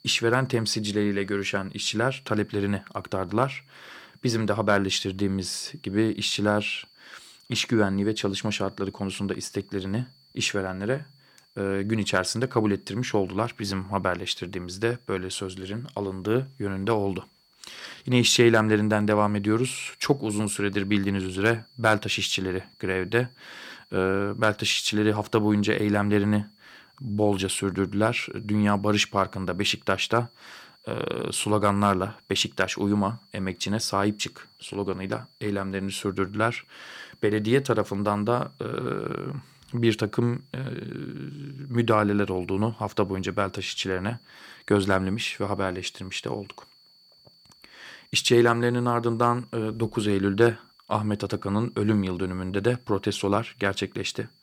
i̇şveren temsilcileriyle görüşen işçiler taleplerini aktardılar. Bizim de haberleştirdiğimiz gibi işçiler iş güvenliği ve çalışma şartları konusunda isteklerini işverenlere gün içerisinde kabul ettirmiş oldular. Bizim haberleştirdiğimizde böyle sözlerin alındığı yönünde oldu. Yine işçi eylemlerinden devam ediyoruz. Çok uzun süredir bildiğiniz üzere Beltaş işçileri grevde. Ee, Beltaş işçileri hafta boyunca eylemlerini bolca sürdürdüler. Dünya Barış Parkı'nda Beşiktaş'ta e, sloganlarla Beşiktaş uyuma emekçine sahip çık sloganıyla eylemlerini sürdürdüler. Belediye tarafından da e, bir takım e, müdahaleler olduğunu hafta boyunca bel işçilerine gözlemlemiş ve haberleştirmiş de olduk. İşçi eylemlerinin ardından e, 9 Eylül'de Ahmet Atakan'ın ölüm yıl dönümünde de protestolar gerçekleşti.